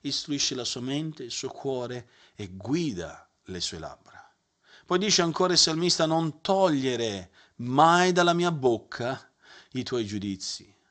istruisce la sua mente, il suo cuore e guida le sue labbra. Poi dice ancora il Salmista, non togliere mai dalla mia bocca i tuoi giudizi,